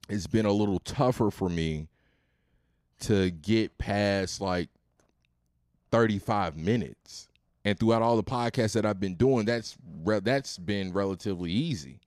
it's been a little tougher for me to get past like 35 minutes. And throughout all the podcasts that I've been doing that's that's been relatively easy.